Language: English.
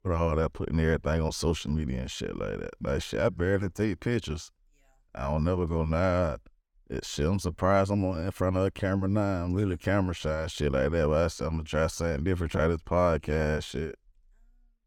all that putting everything on social media and shit like that. Like, shit, I barely take pictures. Yeah. I don't never go now. It's shit, I'm surprised I'm in front of a camera now. I'm really camera shy, shit like that. But I am gonna try something different, try this podcast, shit. I